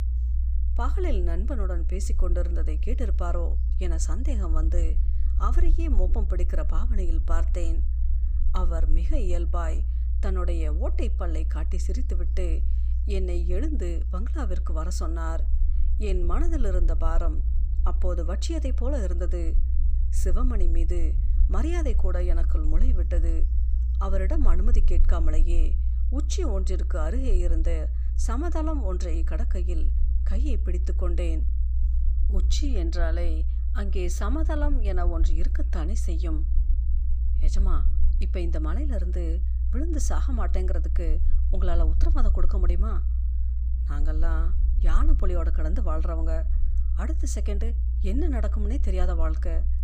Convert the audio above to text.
பகலில் நண்பனுடன் பேசிக்கொண்டிருந்ததை கொண்டிருந்ததை கேட்டிருப்பாரோ என சந்தேகம் வந்து அவரையே மோப்பம் பிடிக்கிற பாவனையில் பார்த்தேன் அவர் மிக இயல்பாய் தன்னுடைய ஓட்டை பல்லை காட்டி சிரித்துவிட்டு என்னை எழுந்து பங்களாவிற்கு வர சொன்னார் என் மனதில் இருந்த பாரம் அப்போது வற்றியதைப் போல இருந்தது சிவமணி மீது மரியாதை கூட எனக்குள் முளைவிட்டது அவரிடம் அனுமதி கேட்காமலேயே உச்சி ஒன்றிற்கு அருகே இருந்த சமதளம் ஒன்றை கடக்கையில் கையை பிடித்து கொண்டேன் உச்சி என்றாலே அங்கே சமதளம் என ஒன்று இருக்கத்தானே செய்யும் எஜமா இப்ப இந்த மலையிலிருந்து விழுந்து சாக மாட்டேங்கிறதுக்கு உங்களால் உத்தரவாதம் கொடுக்க முடியுமா நாங்கள்லாம் யானை புலியோடு கடந்து வாழ்கிறவங்க அடுத்த செகண்டு என்ன நடக்கும்னே தெரியாத